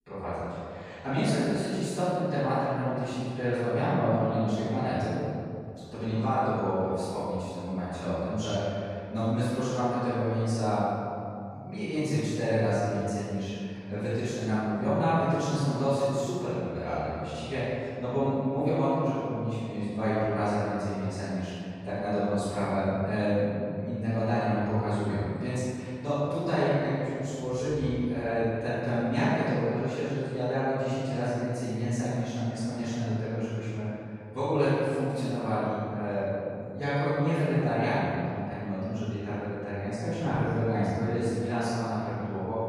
A mięso jest dosyć istotnym tematem, nawet jeśli tutaj rozmawiamy o ochronie naszej planety, to by nie warto byłoby wspomnieć w tym momencie o tym, że no, my spożywamy tego mięsa, Mniej więcej cztery razy więcej niż wytyczne nam mówią. No a wytyczne są dosyć super liberalne właściwie? No bo mówią o tym, że powinniśmy jeść 2,5 razy więcej mięsa niż tak na dobrą sprawę inne badania nam pokazują. Więc no, tutaj jakbyśmy przyłożyli te, tę miarkę, to okaże się, że zjadamy 10 razy więcej mięsa niż nam jest konieczne do tego, żebyśmy w ogóle funkcjonowali jako niewegetarianie, bo pamiętajmy o tym, że dieta wegetariańska czy nawet wegańska, o ile jest? Zbi- Bilansowana prawidłowo,